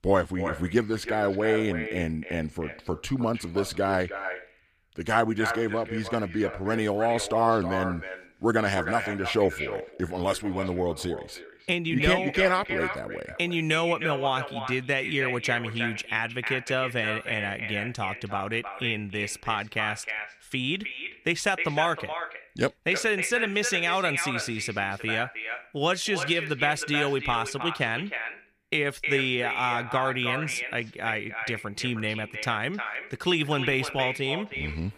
boy if we if we give this guy away and and, and for for two months of this guy the guy we just gave up he's going to be a perennial all-star and then we're going to have nothing to show for it if unless we win the world series and you, you know can't, you can't operate that way. And you know what Milwaukee did that year which I'm a huge advocate of and and again talked about it in this podcast feed, they set the market. Yep. They said instead of missing out on CC Sabathia, let's just give the best deal we possibly can. If the uh, Guardians, a I, I, different team name at the time, the Cleveland baseball team, mm-hmm.